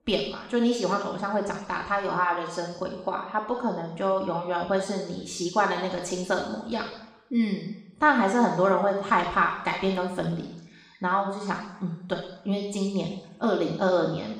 变嘛，就你喜欢的偶像会长大，他有他的人生规划，他不可能就永远会是你习惯的那个青涩的模样。嗯，但还是很多人会害怕改变跟分离。然后我就想，嗯，对，因为今年二零二二年